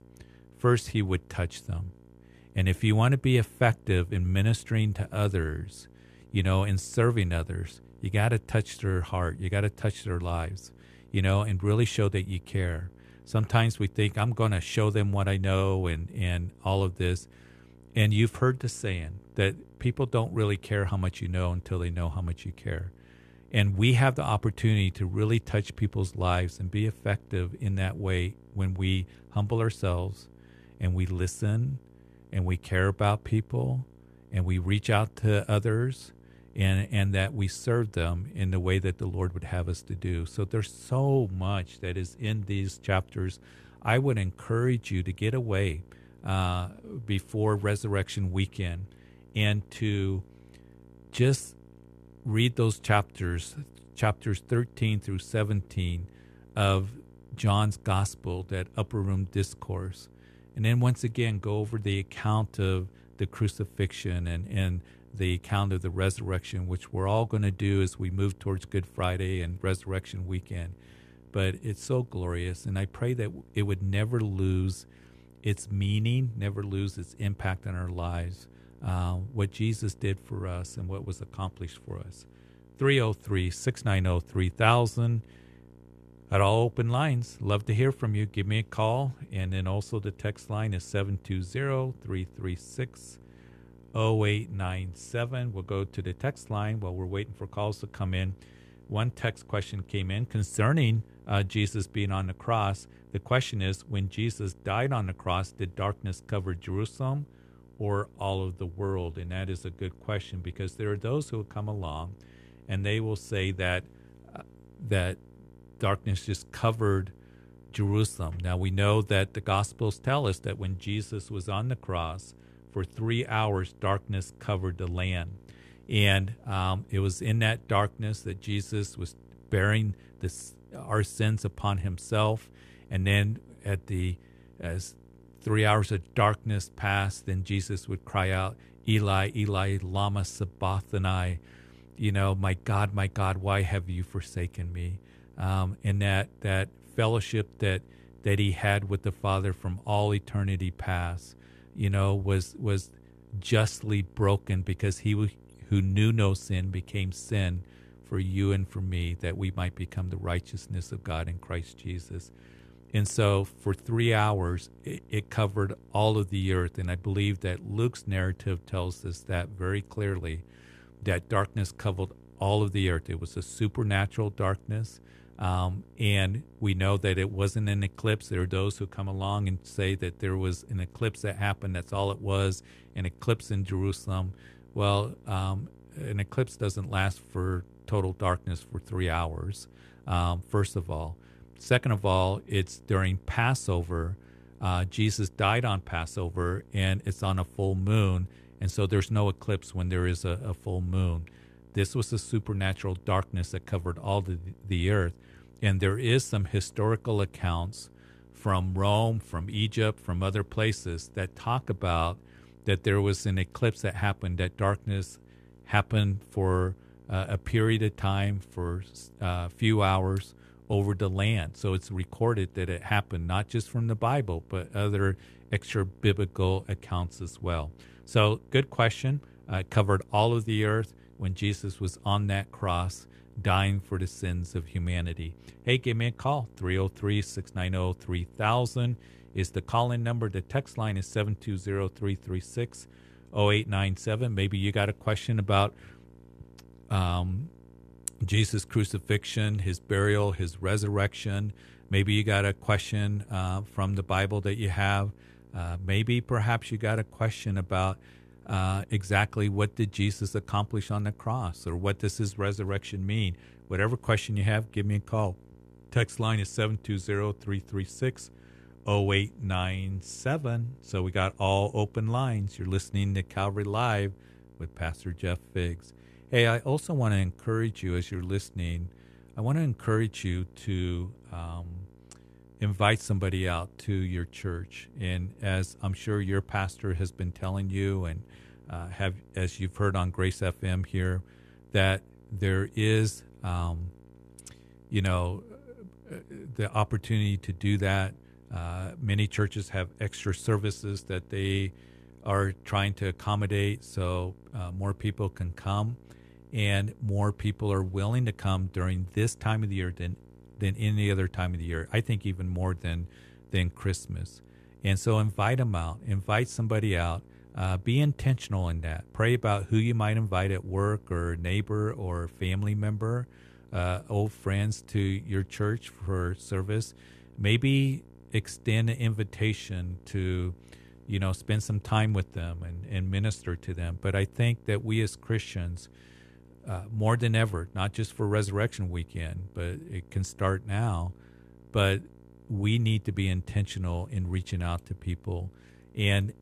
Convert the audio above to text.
first he would touch them, and if you want to be effective in ministering to others, you know in serving others, you got to touch their heart, you got to touch their lives, you know, and really show that you care. Sometimes we think I'm going to show them what I know and, and all of this. And you've heard the saying that people don't really care how much you know until they know how much you care. And we have the opportunity to really touch people's lives and be effective in that way when we humble ourselves and we listen and we care about people and we reach out to others. And and that we serve them in the way that the Lord would have us to do. So there's so much that is in these chapters. I would encourage you to get away uh, before Resurrection Weekend, and to just read those chapters, chapters 13 through 17 of John's Gospel, that Upper Room discourse, and then once again go over the account of the crucifixion and and the count of the resurrection which we're all going to do as we move towards good friday and resurrection weekend but it's so glorious and i pray that it would never lose its meaning never lose its impact on our lives uh, what jesus did for us and what was accomplished for us 303-690-3000 at all open lines love to hear from you give me a call and then also the text line is 720-336 Oh, 0897. We'll go to the text line while we're waiting for calls to come in. One text question came in concerning uh, Jesus being on the cross. The question is: When Jesus died on the cross, did darkness cover Jerusalem or all of the world? And that is a good question because there are those who will come along and they will say that uh, that darkness just covered Jerusalem. Now we know that the Gospels tell us that when Jesus was on the cross for three hours darkness covered the land and um, it was in that darkness that jesus was bearing this our sins upon himself and then at the as three hours of darkness passed then jesus would cry out eli eli lama I, you know my god my god why have you forsaken me um and that that fellowship that that he had with the father from all eternity past you know was was justly broken because he w- who knew no sin became sin for you and for me that we might become the righteousness of God in Christ Jesus and so for 3 hours it, it covered all of the earth and i believe that Luke's narrative tells us that very clearly that darkness covered all of the earth it was a supernatural darkness um, and we know that it wasn't an eclipse. There are those who come along and say that there was an eclipse that happened. That's all it was an eclipse in Jerusalem. Well, um, an eclipse doesn't last for total darkness for three hours, um, first of all. Second of all, it's during Passover. Uh, Jesus died on Passover and it's on a full moon. And so there's no eclipse when there is a, a full moon. This was a supernatural darkness that covered all the, the earth. And there is some historical accounts from Rome, from Egypt, from other places that talk about that there was an eclipse that happened, that darkness happened for uh, a period of time for a uh, few hours over the land. So it's recorded that it happened, not just from the Bible, but other extra biblical accounts as well. So, good question. It uh, covered all of the earth when Jesus was on that cross. Dying for the sins of humanity. Hey, give me a call. 303 690 3000 is the call in number. The text line is 720 336 0897. Maybe you got a question about um, Jesus' crucifixion, his burial, his resurrection. Maybe you got a question uh, from the Bible that you have. Uh, maybe perhaps you got a question about uh exactly what did Jesus accomplish on the cross or what does his resurrection mean. Whatever question you have, give me a call. Text line is seven two zero three three six O eight nine seven. So we got all open lines. You're listening to Calvary Live with Pastor Jeff Figs. Hey, I also wanna encourage you as you're listening, I want to encourage you to um invite somebody out to your church and as i'm sure your pastor has been telling you and uh, have as you've heard on grace fm here that there is um, you know uh, the opportunity to do that uh, many churches have extra services that they are trying to accommodate so uh, more people can come and more people are willing to come during this time of the year than than any other time of the year i think even more than than christmas and so invite them out invite somebody out uh, be intentional in that pray about who you might invite at work or neighbor or family member uh, old friends to your church for service maybe extend an invitation to you know spend some time with them and, and minister to them but i think that we as christians uh, more than ever, not just for resurrection weekend, but it can start now. But we need to be intentional in reaching out to people and